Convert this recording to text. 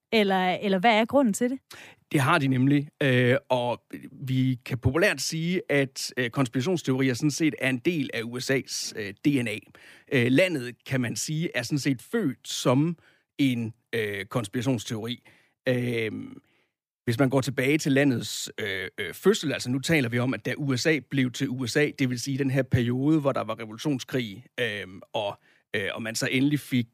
Eller, eller hvad er grunden til det? Det har de nemlig. Og vi kan populært sige, at konspirationsteorier sådan set er en del af USA's DNA. Landet, kan man sige, er sådan set født som en konspirationsteori. Hvis man går tilbage til landets fødsel, altså nu taler vi om, at da USA blev til USA, det vil sige den her periode, hvor der var revolutionskrig. og og man så endelig fik